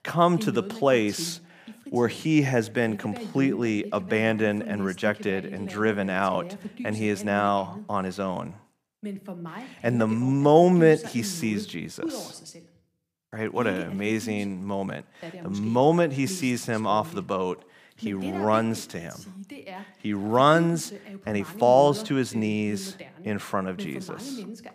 come to the place where he has been completely abandoned and rejected and driven out, and he is now on his own. And the moment he sees Jesus, right what an amazing moment the moment he sees him off the boat he runs to him he runs and he falls to his knees in front of jesus